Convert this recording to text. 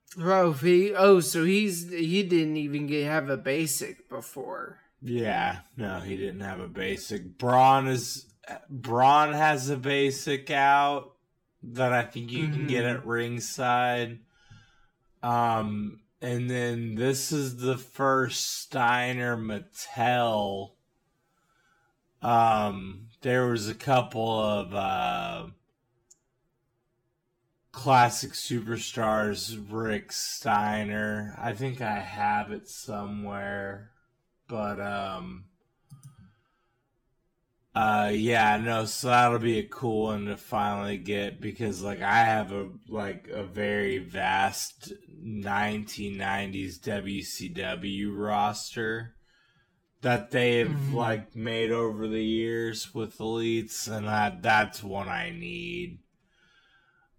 Trophy. Oh, So he's he didn't even get, have a basic before. Yeah, no, he didn't have a basic. Braun is Braun has a basic out that I think you mm-hmm. can get at ringside. Um, and then this is the first Steiner Mattel. Um, there was a couple of uh, classic superstars, Rick Steiner. I think I have it somewhere, but um, uh, yeah, no. So that'll be a cool one to finally get because like I have a like a very vast 1990s WCW roster that they've mm-hmm. like made over the years with elites and I, that's what I need.